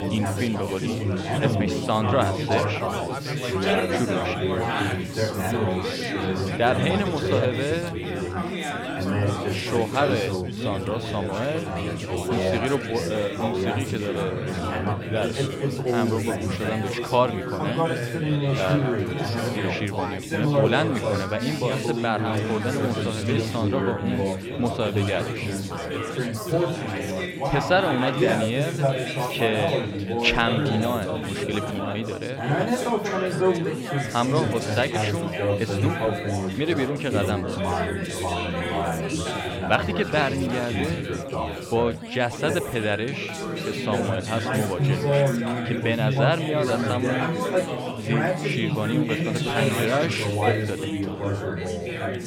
این فیلم به قولی اسمش ساندرا هستش شروع میشه در حین مصاحبه شوهر ساندرا ساموئل موسیقی, موسیقی که داره در همراه با گوش دادن بهش کار میکنه در زیر شیربانی خونه بلند میکنه و این باعث برهم خوردن مصاحبه ساندرا با اون مصاحبهگر میشه پسر اونا دنیل که کم بیناه مشکل بینایی داره همراه با سگشون اسنوپ میره بیرون که قدم بزنه وقتی که برمیگرده با جسد پدرش که ساموئل هست مواجه میشه که به نظر میاد از همون زیر شیروانی اون قسمت پنجرش افتاده